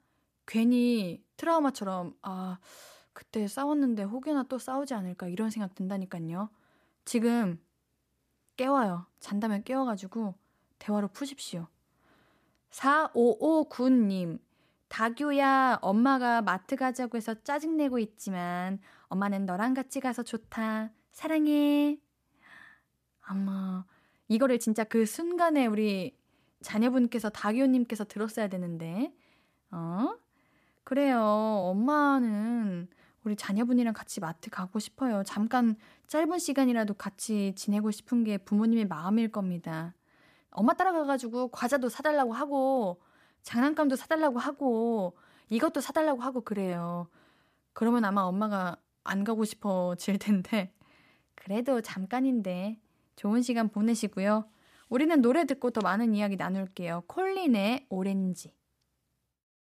괜히 트라우마처럼 아 그때 싸웠는데 혹여나 또 싸우지 않을까 이런 생각 든다니까요. 지금 깨워요. 잔다면 깨워가지고 대화로 푸십시오. 4559님, 다교야 엄마가 마트 가자고 해서 짜증내고 있지만 엄마는 너랑 같이 가서 좋다. 사랑해. 아마 이거를 진짜 그 순간에 우리 자녀분께서, 다교님께서 들었어야 되는데, 어? 그래요. 엄마는 우리 자녀분이랑 같이 마트 가고 싶어요. 잠깐 짧은 시간이라도 같이 지내고 싶은 게 부모님의 마음일 겁니다. 엄마 따라가가지고 과자도 사달라고 하고, 장난감도 사달라고 하고, 이것도 사달라고 하고 그래요. 그러면 아마 엄마가 안 가고 싶어질 텐데. 그래도 잠깐인데. 좋은 시간 보내시고요. 우리는 노래 듣고 더 많은 이야기 나눌게요. 콜린의 오렌지.